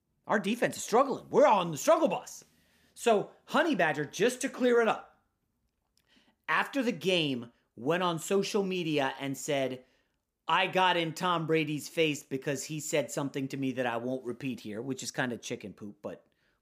Our defense is struggling. We're on the struggle bus. So, Honey Badger, just to clear it up, after the game, went on social media and said, i got in tom brady's face because he said something to me that i won't repeat here which is kind of chicken poop but